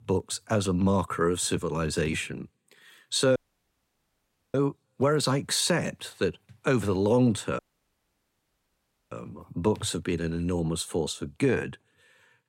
books as a marker of civilization. So, whereas I accept that over the long term, books have been an enormous force for good.